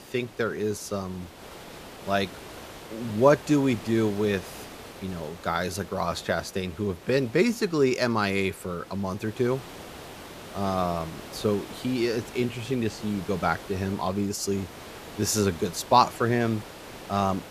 think there is some like, what do we do with? you know guys like ross chastain who have been basically mia for a month or two um, so he it's interesting to see you go back to him obviously this is a good spot for him um,